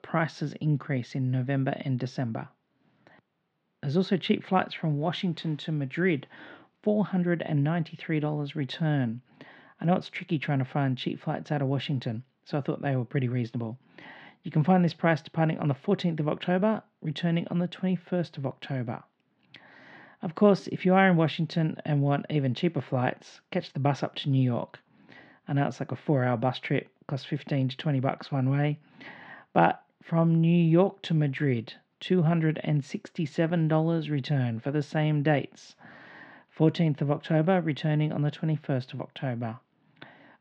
prices increase in November and December. There's also cheap flights from Washington to Madrid, $493 return. I know it's tricky trying to find cheap flights out of Washington, so I thought they were pretty reasonable. You can find this price departing on the 14th of October, returning on the 21st of October of course if you are in washington and want even cheaper flights catch the bus up to new york i know it's like a 4 hour bus trip costs 15 to 20 bucks one way but from new york to madrid $267 return for the same dates 14th of october returning on the 21st of october